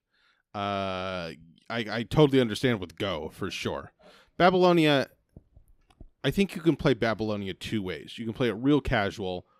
I, I totally understand with Go for sure Babylonia, I think you can play Babylonia two ways. You can play it real casual,